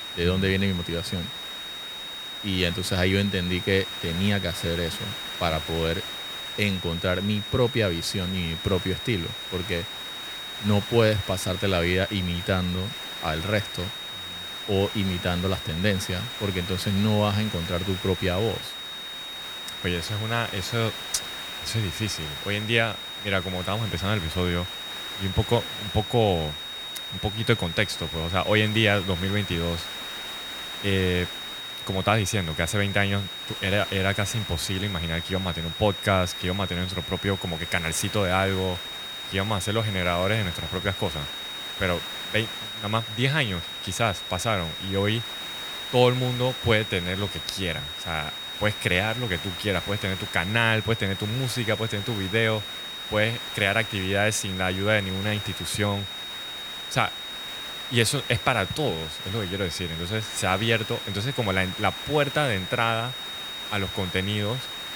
uh-huh. dónde viene mi motivación. Y entonces ahí yo entendí que tenía que hacer eso para poder encontrar mi propia visión y mi propio estilo, porque no puedes pasarte la vida imitando al resto. O imitando las tendencias, porque entonces no vas a encontrar tu propia voz. Oye, eso es una, eso, eso es difícil. Hoy en día, mira, como estábamos empezando el episodio y un poco, un poco, un poquito de contexto, pues. O sea, hoy en día, 2022 eh, como estás diciendo, que hace 20 años tú, era, era casi imposible imaginar que íbamos a tener un podcast, que íbamos a tener nuestro propio como que canalcito de algo, que íbamos a hacer los generadores de nuestras propias cosas. Pero 20, nada más 10 años quizás pasaron y hoy todo el mundo puede tener lo que quiera. O sea, puedes crear lo que tú quieras. Puedes tener tu canal, puedes tener tu música, puedes tener tu video, puedes crear actividades sin la ayuda de ninguna institución. O sea, y eso es para todos, es lo que quiero decir. Entonces se ha abierto. Entonces, como la, la puerta de entrada a los contenidos